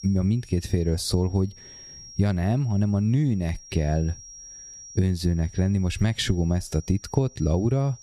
a mindkét félről szól, hogy ja nem, hanem a nőnek kell önzőnek lenni. Most megsugom ezt a titkot, Laura,